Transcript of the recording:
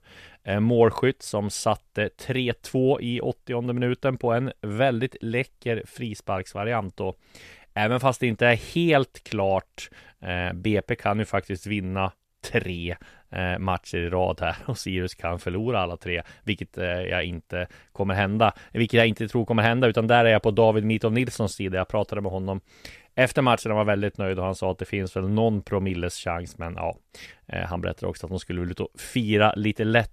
målskytt som satte 3-2 i 80 minuten på en väldigt läcker frisparksvariant. Och även fast det inte är helt klart, BP kan ju faktiskt vinna tre matcher i rad här och Sirius kan förlora alla tre, vilket jag inte kommer hända vilket jag inte tror kommer hända, utan där är jag på David Mitov Nilssons sida, jag pratade med honom efter matchen och var väldigt nöjd och han sa att det finns väl någon promilles chans, men ja, han berättade också att de skulle väl fira lite